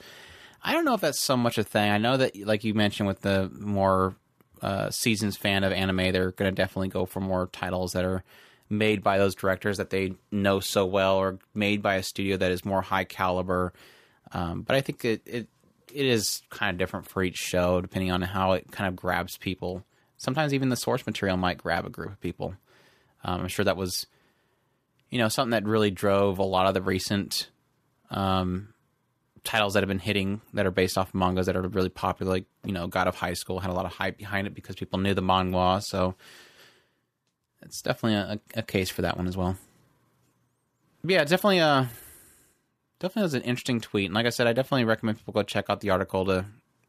i don't know if that's so much a thing i know that like you mentioned with the more uh, seasons fan of anime they're gonna definitely go for more titles that are made by those directors that they know so well or made by a studio that is more high caliber um but I think it it, it is kind of different for each show depending on how it kind of grabs people sometimes even the source material might grab a group of people um, I'm sure that was you know something that really drove a lot of the recent um Titles that have been hitting that are based off mangas that are really popular, like you know, God of High School, had a lot of hype behind it because people knew the manga. So it's definitely a, a case for that one as well. But yeah, it's definitely. A, definitely was an interesting tweet, and like I said, I definitely recommend people go check out the article to